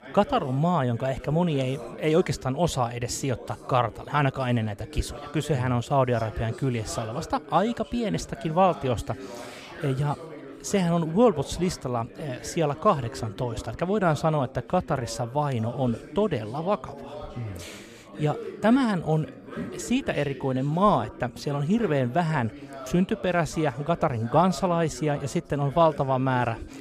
Katar on maa, jonka ehkä moni ei, ei oikeastaan osaa edes sijoittaa kartalle, ainakaan ennen näitä kisoja. Kysehän on Saudi-Arabian kyljessä olevasta aika pienestäkin valtiosta, ja sehän on World Watch-listalla siellä 18. Eli voidaan sanoa, että Katarissa vaino on todella vakavaa. Mm. Ja tämähän on siitä erikoinen maa, että siellä on hirveän vähän syntyperäisiä Katarin kansalaisia, ja sitten on valtava määrä